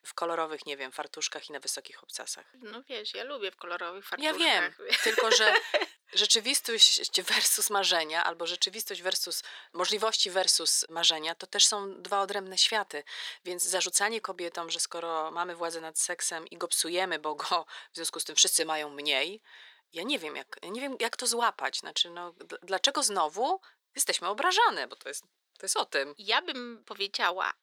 w kolorowych, nie wiem, fartuszkach i na wysokich obcasach. No wiesz, ja lubię w kolorowych fartuszkach. Ja wiem, wiesz. tylko że. Rzeczywistość versus marzenia, albo rzeczywistość versus możliwości versus marzenia, to też są dwa odrębne światy. Więc zarzucanie kobietom, że skoro mamy władzę nad seksem i go psujemy, bo go w związku z tym wszyscy mają mniej, ja nie wiem, jak, ja nie wiem jak to złapać. Znaczy, no, dlaczego znowu jesteśmy obrażane? Bo to jest to jest o tym. Ja bym powiedziała,